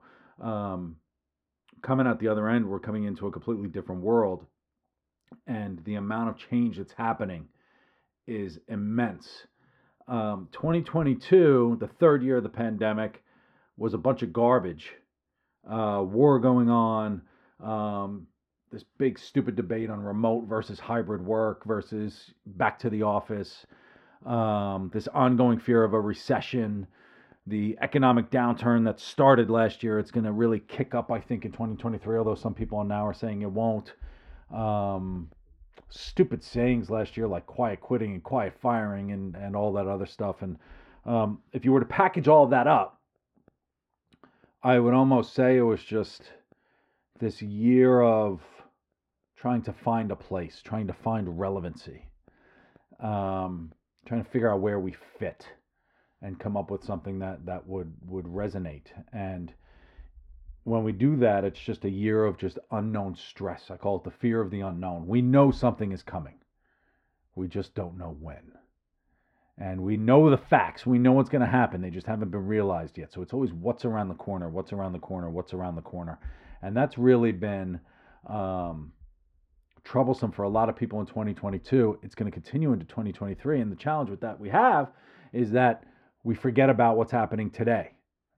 coming out the other end, we're coming into a completely different world. And the amount of change that's happening is immense. Um, 2022, the third year of the pandemic. Was a bunch of garbage, uh, war going on, um, this big stupid debate on remote versus hybrid work versus back to the office, um, this ongoing fear of a recession, the economic downturn that started last year. It's going to really kick up, I think, in 2023, although some people now are saying it won't. Um, stupid sayings last year like quiet quitting and quiet firing and, and all that other stuff. And um, if you were to package all of that up, i would almost say it was just this year of trying to find a place trying to find relevancy um, trying to figure out where we fit and come up with something that that would would resonate and when we do that it's just a year of just unknown stress i call it the fear of the unknown we know something is coming we just don't know when and we know the facts. We know what's going to happen. They just haven't been realized yet. So it's always what's around the corner, what's around the corner, what's around the corner. And that's really been um, troublesome for a lot of people in 2022. It's going to continue into 2023. And the challenge with that we have is that we forget about what's happening today.